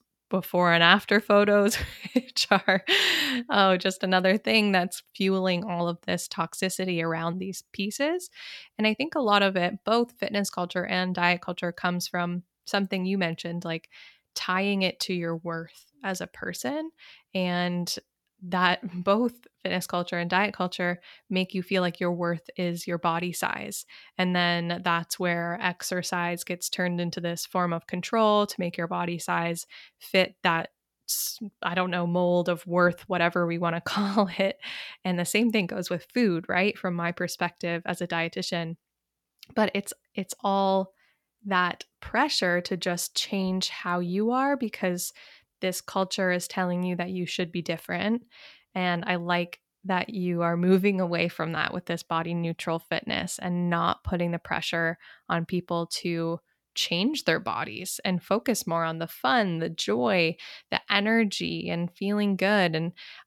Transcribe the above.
before and after photos which are oh just another thing that's fueling all of this toxicity around these pieces and i think a lot of it both fitness culture and diet culture comes from something you mentioned like tying it to your worth as a person and that both fitness culture and diet culture make you feel like your worth is your body size and then that's where exercise gets turned into this form of control to make your body size fit that I don't know mold of worth whatever we want to call it and the same thing goes with food right from my perspective as a dietitian but it's it's all that pressure to just change how you are because this culture is telling you that you should be different and I like that you are moving away from that with this body neutral fitness and not putting the pressure on people to change their bodies and focus more on the fun, the joy, the energy, and feeling good. And